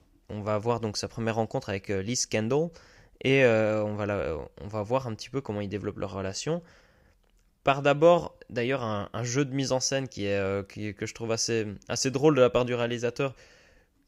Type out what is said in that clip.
on va avoir donc sa première rencontre avec Liz Kendall et euh, on, va la, on va voir un petit peu comment ils développent leur relation par d'abord d'ailleurs un, un jeu de mise en scène qui est euh, qui, que je trouve assez, assez drôle de la part du réalisateur